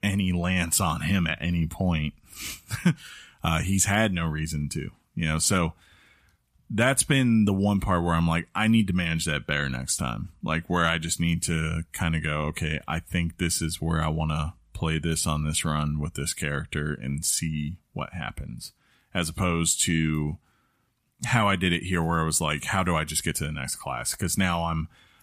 any Lance on him at any point. uh, he's had no reason to, you know, so that's been the one part where I'm like, I need to manage that better next time. Like, where I just need to kind of go, okay, I think this is where I want to play this on this run with this character and see what happens. As opposed to how I did it here, where I was like, how do I just get to the next class? Because now I'm